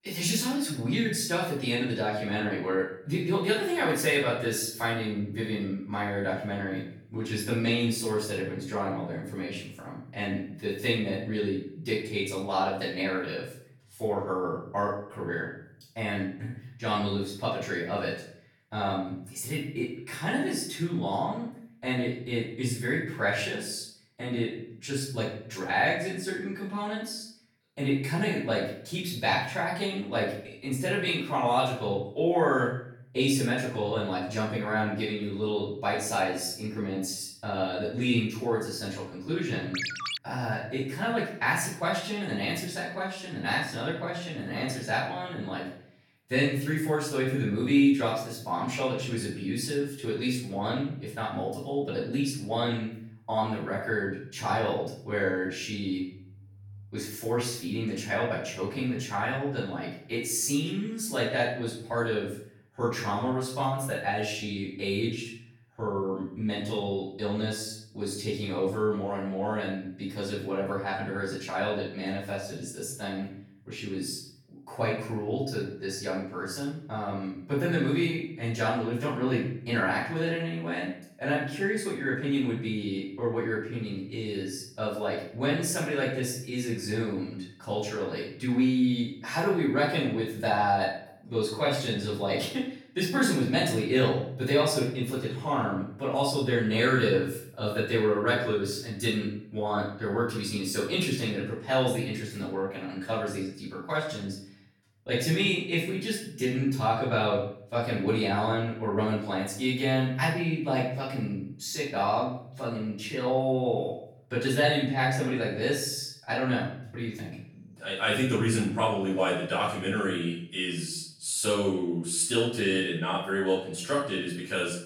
there's just all this weird stuff at the end of the documentary where the, the, the other thing I would say about this Finding Vivian Meyer documentary. Which is the main source that everyone's drawing all their information from, and the thing that really dictates a lot of the narrative for her art career, and John Maloof's puppetry of it, um, is that it? It kind of is too long, and it it is very precious, and it just like drags in certain components, and it kind of like keeps backtracking, like instead of being chronological, or Asymmetrical and like jumping around, giving you little bite size increments, uh, that leading towards a central conclusion. Uh, it kind of like asks a question and then answers that question, and then asks another question and then answers that one. And like, then three fourths the way through the movie drops this bombshell that she was abusive to at least one, if not multiple, but at least one on the record child where she was force feeding the child by choking the child. And like, it seems like that was part of. Her trauma response that as she aged, her mental illness was taking over more and more. And because of whatever happened to her as a child, it manifested as this thing where she was quite cruel to this young person. Um, but then the movie and John Maloof don't really interact with it in any way. And I'm curious what your opinion would be or what your opinion is of like when somebody like this is exhumed culturally, do we how do we reckon with that? those questions of like this person was mentally ill but they also inflicted harm but also their narrative of that they were a recluse and didn't want their work to be seen is so interesting that it propels the interest in the work and uncovers these deeper questions like to me if we just didn't talk about fucking woody allen or roman polanski again i'd be like fucking sick dog fucking chill but does that impact somebody like this? I don't know. What do you think? I, I think the reason probably why the documentary is so stilted and not very well constructed is because